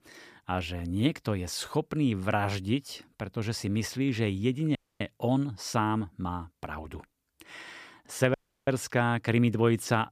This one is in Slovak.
a že niekto je schopný vraždiť, pretože si myslí, že jedine on sám má pravdu. Severská krimi dvojica